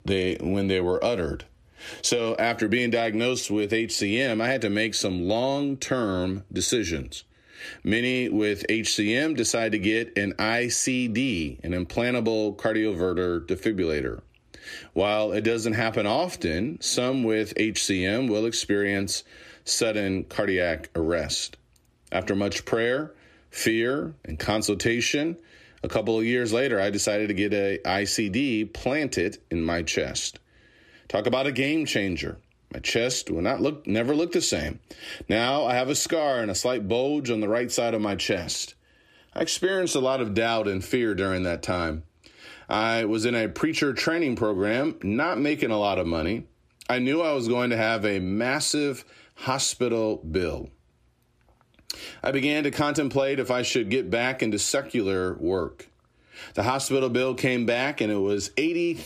they, when they were uttered. So, after being diagnosed with HCM, I had to make some long term decisions. Many with HCM decide to get an ICD, an implantable cardioverter defibrillator. While it doesn't happen often, some with HCM will experience sudden cardiac arrest. After much prayer, fear, and consultation, a couple of years later, I decided to get a ICD planted in my chest. Talk about a game changer. My chest will not look never look the same. Now I have a scar and a slight bulge on the right side of my chest. I experienced a lot of doubt and fear during that time. I was in a preacher training program, not making a lot of money. I knew I was going to have a massive hospital bill. I began to contemplate if I should get back into secular work. The hospital bill came back and it was